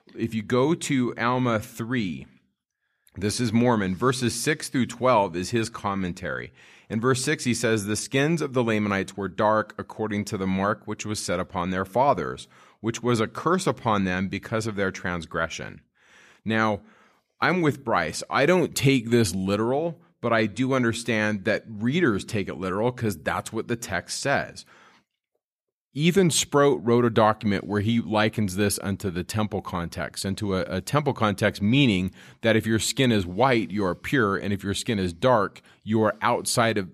if you go to alma 3 this is mormon verses 6 through 12 is his commentary in verse 6 he says the skins of the lamanites were dark according to the mark which was set upon their fathers which was a curse upon them because of their transgression now i'm with bryce i don't take this literal but i do understand that readers take it literal because that's what the text says Ethan Sprout wrote a document where he likens this unto the temple context, into a, a temple context meaning that if your skin is white, you are pure, and if your skin is dark, you are outside of,